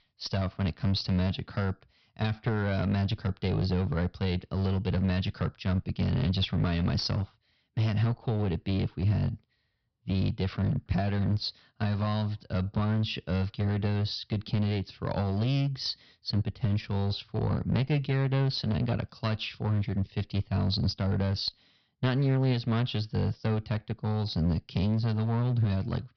stuff when it comes to Magic After uh, Magic Carp Day was over, I played a little bit of Magic Jump again and I just reminded myself, man, how cool would it be if we had the different patterns? I evolved a bunch of Gyarados, good candidates for all leagues, some potentials for Mega Gyarados, and I got a clutch 450,000 Stardust. Not nearly as much as the Tho Tacticals and the Kings of the world, who had like